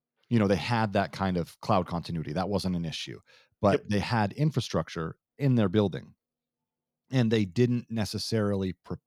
you know they had that kind of cloud continuity that wasn't an issue but yep. they had infrastructure in their building and they didn't necessarily